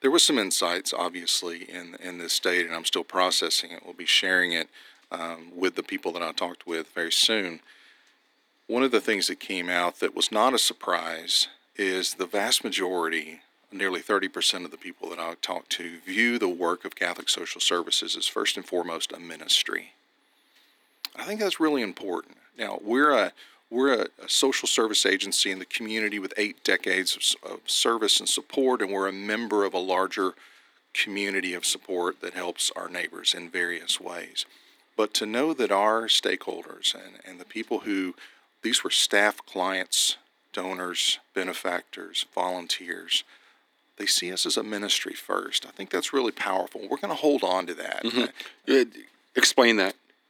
there was some insights obviously in in this state and i'm still processing it we'll be sharing it um, with the people that i talked with very soon one of the things that came out that was not a surprise is the vast majority nearly 30% of the people that i talked to view the work of catholic social services as first and foremost a ministry i think that's really important now we're a we're a, a social service agency in the community with eight decades of, of service and support, and we're a member of a larger community of support that helps our neighbors in various ways. But to know that our stakeholders and, and the people who these were staff, clients, donors, benefactors, volunteers, they see us as a ministry first. I think that's really powerful. We're going to hold on to that. Mm-hmm. Uh, Explain that.